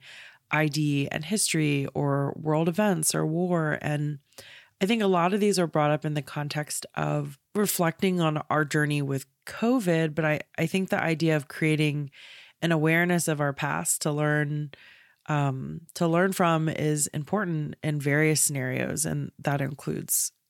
ID and history or world events or war. And I think a lot of these are brought up in the context of reflecting on our journey with COVID. But I, I think the idea of creating an awareness of our past to learn um, to learn from is important in various scenarios. And that includes